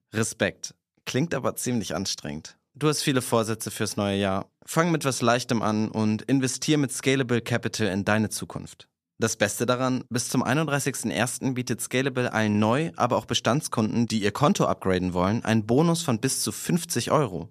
Respekt, klingt aber ziemlich anstrengend. Du hast viele Vorsätze fürs neue Jahr. Fang mit was Leichtem an und investiere mit Scalable Capital in deine Zukunft. Das Beste daran, bis zum 31.01. bietet Scalable allen neu, aber auch Bestandskunden, die ihr Konto upgraden wollen, einen Bonus von bis zu 50 Euro.